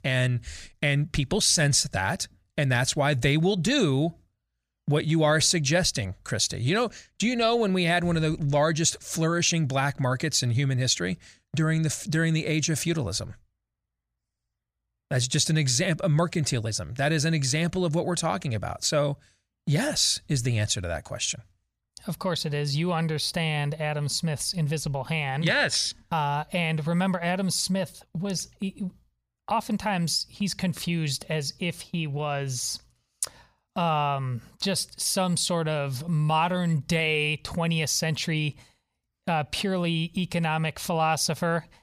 and and people sense that and that's why they will do what you are suggesting Christy. you know do you know when we had one of the largest flourishing black markets in human history during the during the age of feudalism that's just an example a mercantilism that is an example of what we're talking about so yes is the answer to that question of course, it is. You understand Adam Smith's invisible hand. Yes. Uh, and remember, Adam Smith was he, oftentimes he's confused as if he was um, just some sort of modern day twentieth century uh, purely economic philosopher.